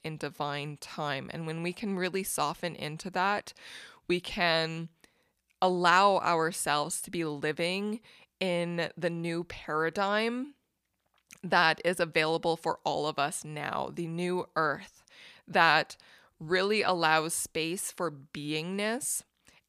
in divine time. And when we can really soften into that, we can allow ourselves to be living in the new paradigm that is available for all of us now, the new earth that really allows space for beingness.